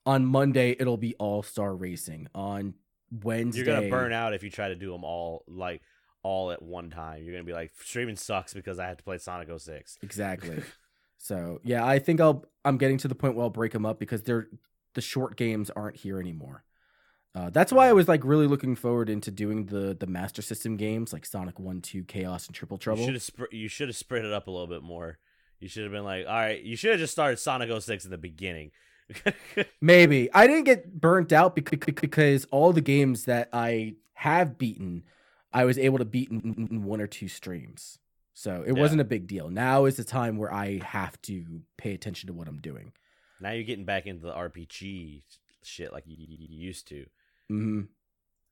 on Monday it'll be all star racing. On Wednesday. You're gonna burn out if you try to do them all like all at one time. You're gonna be like streaming sucks because I have to play Sonic 06. Exactly. so yeah i think i'll i'm getting to the point where i'll break them up because they're the short games aren't here anymore uh, that's why i was like really looking forward into doing the the master system games like sonic 1 2 chaos and triple trouble you should have spr- spread it up a little bit more you should have been like all right you should have just started sonic '06 6 in the beginning maybe i didn't get burnt out because all the games that i have beaten i was able to beat in one or two streams so it yeah. wasn't a big deal now is the time where i have to pay attention to what i'm doing now you're getting back into the rpg shit like you used to mm-hmm